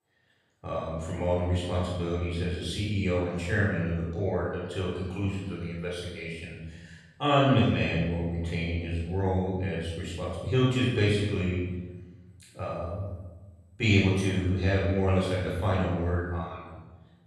um, from all the responsibilities as a ceo and chairman of the board until conclusions of the investigation on McMahon will retain his role as responsible. He'll just basically um, be able to have more or less like the final word on